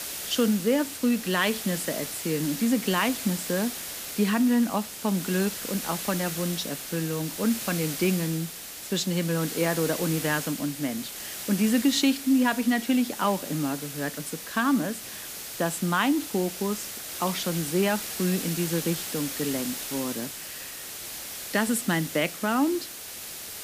schon sehr früh Gleichnisse erzählen. Und diese Gleichnisse, die handeln oft vom Glück und auch von der Wunscherfüllung und von den Dingen zwischen Himmel und Erde oder Universum und Mensch. Und diese Geschichten, die habe ich natürlich auch immer gehört. Und so kam es, dass mein Fokus auch schon sehr früh in diese Richtung gelenkt wurde. Das ist mein Background.